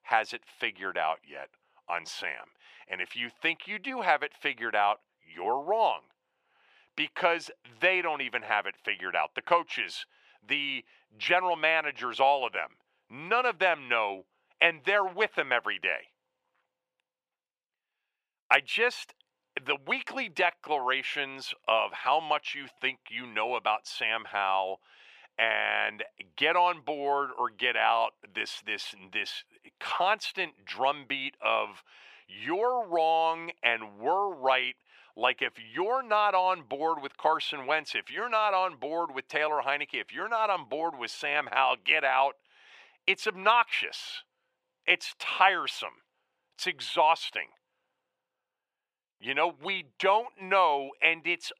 has it figured out yet on Sam. And if you think you do have it figured out, you're wrong because they don't even have it figured out. The coaches, the general managers, all of them, none of them know, and they're with him every day. I just. The weekly declarations of how much you think you know about Sam Howe and get on board or get out. This, this, this constant drumbeat of you're wrong and we're right. Like, if you're not on board with Carson Wentz, if you're not on board with Taylor Heineke, if you're not on board with Sam Howe, get out. It's obnoxious, it's tiresome, it's exhausting. You know, we don't know, and it's